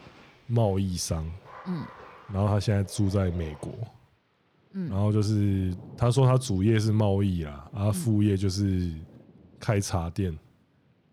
贸易商，嗯。然后他现在住在美国，嗯，然后就是他说他主业是贸易啦、啊，啊副业就是开茶店